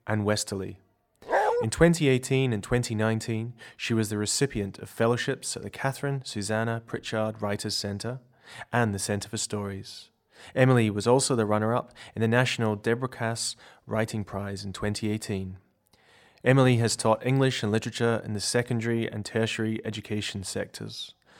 and Westerly. In 2018 and 2019, she was the recipient of fellowships at the Catherine Susanna Pritchard Writers' Centre and the Centre for Stories. Emily was also the runner-up in the national Deborah Cass Writing Prize in 2018. Emily has taught English and literature in the secondary and tertiary education sectors.